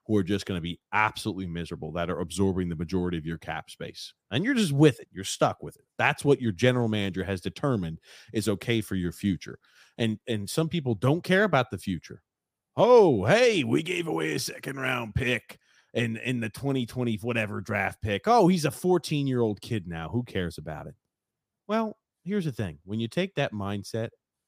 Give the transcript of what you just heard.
who are just gonna be absolutely miserable that are absorbing the majority of your cap space and you're just with it you're stuck with it. That's what your general manager has determined is okay for your future and and some people don't care about the future. Oh, hey, we gave away a second round pick in in the 2020 whatever draft pick. Oh, he's a 14-year-old kid now. Who cares about it? Well, here's the thing. When you take that mindset